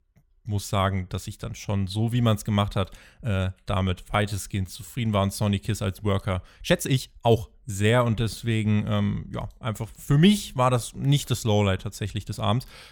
muss sagen, dass ich dann schon so, wie man es gemacht hat, äh, damit weitestgehend zufrieden war. Und Sonic Kiss als Worker schätze ich auch sehr. Und deswegen, ähm, ja, einfach, für mich war das nicht das Lowlight tatsächlich des Abends.